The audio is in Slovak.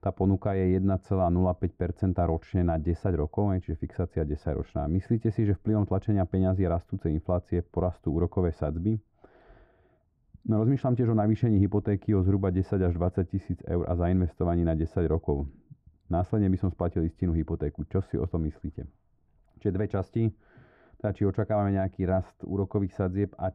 Tá ponuka je 1,05% ročne na 10 rokov, čiže fixácia 10 ročná. Myslíte si, že vplyvom tlačenia peňazí rastúcej inflácie porastú úrokové sadzby? No, rozmýšľam tiež o navýšení hypotéky o zhruba 10 až 20 tisíc eur a zainvestovaní na 10 rokov. Následne by som splatil istinu hypotéku. Čo si o tom myslíte? Čiže dve časti. Teda, či očakávame nejaký rast úrokových sadzieb a